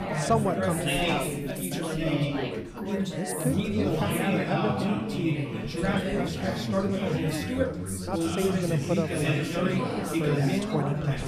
somewhat come to the cavaliers defense here this could be kind of the Evan Mobley, you know, coming out party. You never know. Not to say he's going to put up like crazy 20 plus